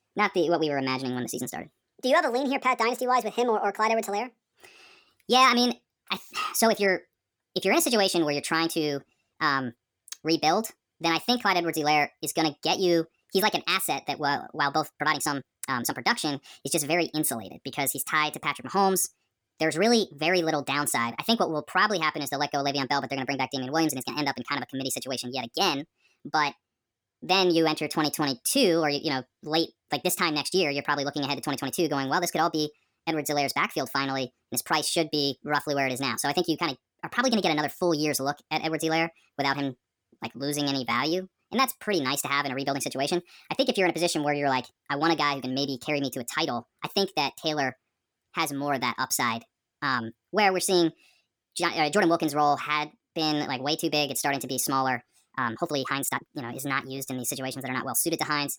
not the what we were imagining when the season started. Do you have a lean here, Pat, dynasty wise, with him or, or Clyde edwards hilaire yeah I mean, I, so if you're if you're in a situation where you're trying to um, rebuild, then I think Clyde Edwards Elaireir is gonna get you he's like an asset that while, while both providing some um, some production is just very insulated because he's tied to Patrick Mahomes. There's really very little downside. I think what will probably happen is they'll let go of Le'Veon Bell, but they're going to bring back Damian Williams and he's going to end up in kind of a committee situation yet again. But then you enter 2022 or you, you know, late like this time next year, you're probably looking ahead to 2022, going, well, this could all be Edward Zelaire's backfield finally, and his price should be roughly where it is now. So I think you kind of are probably going to get another full year's look at Edward Zelaire. Without him, like losing any value, and that's pretty nice to have in a rebuilding situation. I think if you're in a position where you're like, I want a guy who can maybe carry me to a title. I think that Taylor has more of that upside. Um Where we're seeing John, uh, Jordan Wilkins' role had been like way too big; it's starting to be smaller. Um, hopefully, Hines, st- you know, is not used in these situations that are not well suited to Hines.